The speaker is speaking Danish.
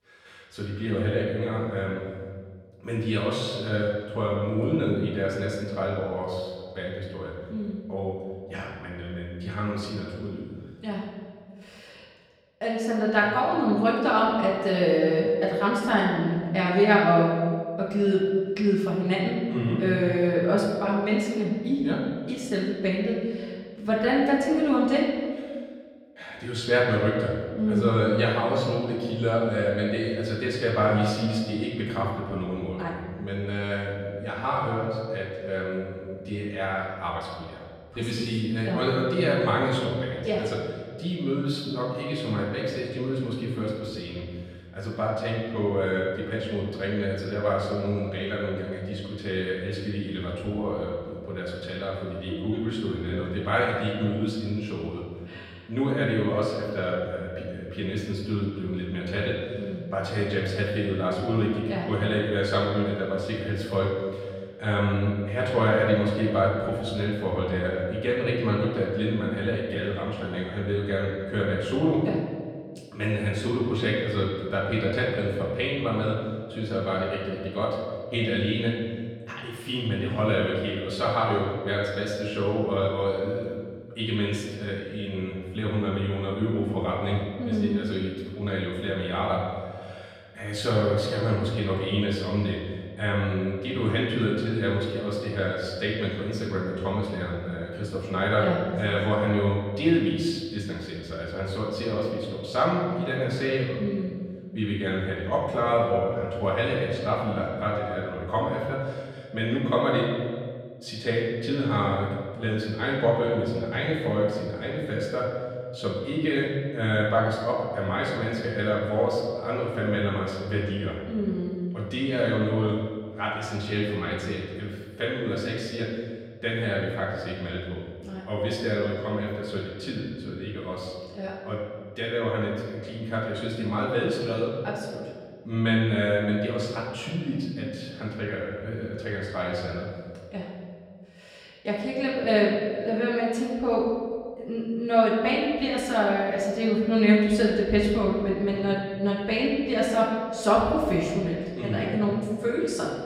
så de bliver jo heller ikke yngre men de er også, øh, tror jeg, målende i deres næsten 30 års bandhistorie. Mm. Og ja, men, men de har nogle Ja, Alexander, der mm. går nogle rygter om, at, øh, at Rammstein er ved at, at glide, glide for hinanden. Mm. Øh, også bare menneskene i, yeah. i selve bandet. Hvordan, hvad tænker du om det? Det er jo svært med rygter. Mm. Altså, jeg har også nogle kilder, men det, altså, det, skal jeg bare lige sige, det er ikke bekræftet på nogen måde. Nej. Men øh, jeg har hørt, at øh, det er arbejdskulere. Det Præcis. vil sige, øh, ja. og, og det er mange store bands. Yeah. Altså, de mødes nok ikke så meget backstage. De mødes måske først på scenen. Altså bare tænk på øh, de patchmod drengene altså der var sådan nogle regler nogle gange, at de skulle tage elskelige elevatorer øh, på, på deres hoteller, fordi de ikke kunne udstå hinanden, og det er bare, at de ikke mødes inden showet. Nu er det jo også efter øh, pianistens død, blev en lidt mere tatte. Mm. Bare tag James Hatfield og Lars Ulrik, de ja. kunne heller ikke være sammen uden, at der var sikkerhedsfolk. Um, her tror jeg, er det måske bare et professionelt forhold. der igen rigtig mange rygter, at Lindemann heller ikke gad Ramstein længere. Han vil jo gerne køre mere solo. Ja. Men hans soloprojekt, altså da Peter Tadgren fra Pain var med, synes jeg, var det rigtig, rigtig godt. Helt alene. Ah det er fint, men det holder jo ikke helt. Og så har du jo verdens bedste show, og, og ikke mindst uh, en flere hundrede millioner euro forretning. Mm. Altså i et kroner er det jo flere milliarder så altså, skal man måske nok enes om det. Um, det du hentyder til, er måske også det her statement på Instagram af Trummeslæreren uh, Christoph Schneider, ja, uh, hvor han jo delvis distancerer sig. Altså han så, siger også, at vi står sammen i den her sag, og mm. vi, vi vil gerne have det opklaret, og han tror heller ikke, at retligt er der noget at komme efter. Men nu kommer det. Citat: til har lavet sin egen boble med sine egne folk, sine egne fester, som ikke. Øh, bakkes op af mig som menneske, eller vores andre fem malermers værdier. Mm. Og det er jo noget ret essentielt for mig til, at fem ud af seks siger, den her er vi faktisk ikke med på. Nej. Og hvis der er noget komme efter, så er det tid, så er det ikke os. Ja. Og der laver han et clean cut. Jeg synes, det er meget velskrevet. Absolut. Men, øh, men det er også ret tydeligt, at han trækker øh, en streg i sandet. Ja. Jeg kan ikke lade, øh, lade være med at tænke på, N- når et band bliver så, altså det er jo, nu nævnte du selv det pitch mode, men men mm. når når et band bliver så så professionelt, mm-hmm. at der ikke er nogen følelser